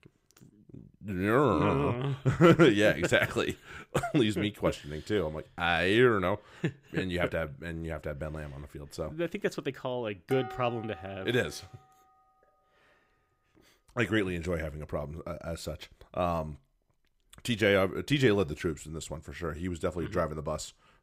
Yeah, exactly. Leaves me questioning too. I'm like, I don't know. And you have to have, and you have to have Ben Lamb on the field. So I think that's what they call a good problem to have. It is. I greatly enjoy having a problem as such. Um, TJ TJ led the troops in this one for sure. He was definitely driving the bus.